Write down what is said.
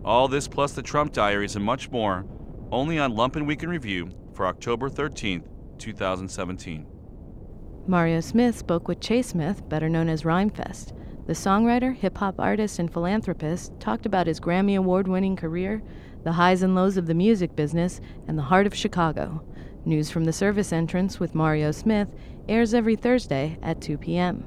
All this, plus the Trump Diaries and much more, only on Lumpen Week in Review for October 13th, 2017. Mario Smith spoke with Chase Smith, better known as Rhymefest. The songwriter, hip hop artist, and philanthropist talked about his Grammy Award winning career, the highs and lows of the music business, and the heart of Chicago. News from the service entrance with Mario Smith airs every Thursday at 2 p.m.